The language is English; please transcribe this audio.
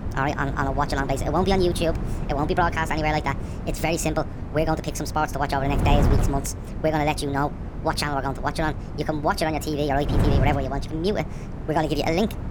all right on, on a watch along basis it won't be on youtube it won't be broadcast anywhere like that it's very simple we're going to pick some sports to watch over the next days weeks months we're going to let you know what channel we're going to watch it on? You can watch it on your TV or your IPTV wherever you want. You can mute it. We're going to give you a link.